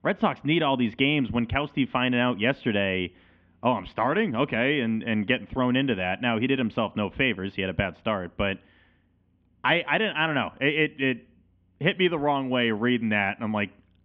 Red Sox need all these games when Kowski finding out yesterday oh I'm starting okay and and getting thrown into that now he did himself no favors he had a bad start but I, I, didn't, I don't know it, it it hit me the wrong way reading that and i'm like